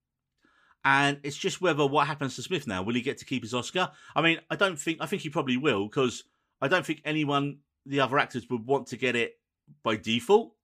And it's just whether what happens to Smith now? Will he get to keep his Oscar? I mean, I don't think, I think he probably will because I don't think anyone, the other actors, would want to get it by default,